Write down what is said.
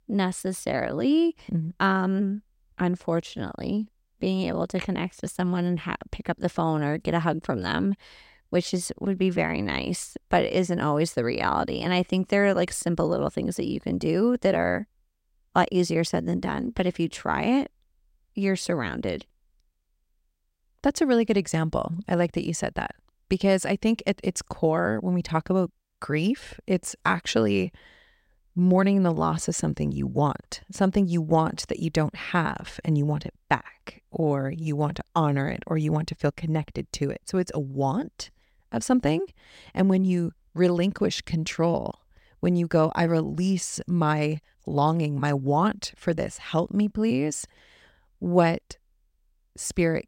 necessarily mm-hmm. um unfortunately being able to connect to someone and ha- pick up the phone or get a hug from them which is, would be very nice, but it isn't always the reality. And I think there are like simple little things that you can do that are a lot easier said than done. But if you try it, you're surrounded. That's a really good example. I like that you said that because I think at, at its core, when we talk about grief, it's actually mourning the loss of something you want, something you want that you don't have and you want it back, or you want to honor it, or you want to feel connected to it. So it's a want of something and when you relinquish control when you go I release my longing my want for this help me please what spirit